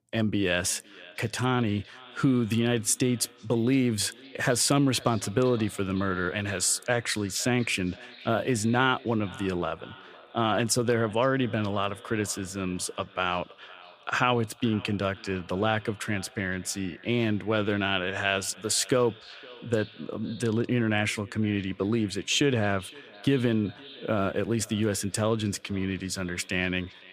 MBS, Katani, who the United States believes has some responsibility for the murder and has actually sanctioned, uh, is not one of the eleven. Uh, and so there have already been a lot of criticisms about how it's being conducted, the lack of transparency, and whether or not it has the scope that um, the international community believes it should have, given uh, at least the U.S. intelligence community's understanding